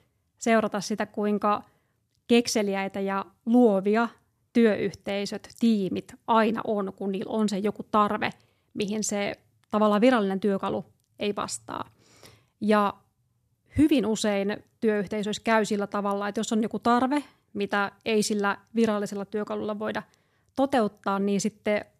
seurata sitä, kuinka kekseliäitä ja luovia työyhteisöt, tiimit aina on, kun niillä on se joku tarve, mihin se tavallaan virallinen työkalu ei vastaa. Ja hyvin usein työyhteisöissä käy sillä tavalla, että jos on joku tarve, mitä ei sillä virallisella työkalulla voida toteuttaa, niin sitten